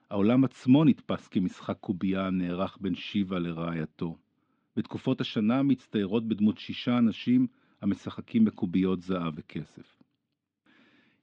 העולם עצמו נתפס כמשחק קובייה הנערך בין שיבא לרעייתו, בתקופות השנה מצטיירות בדמות שישה אנשים המשחקים בקוביות זהב וכסף.